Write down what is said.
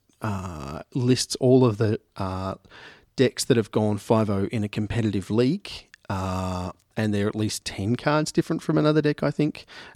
lists all of the uh, decks that have gone five O in a competitive league uh, and they're at least 10 cards different from another deck i think